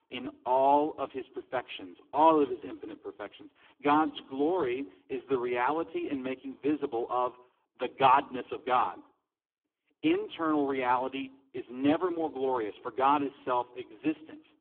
in all of his perfections, all of his infinite perfections. God's glory is the reality and making visible of the Godness of God. Internal reality is never more glorious, for God is self existent.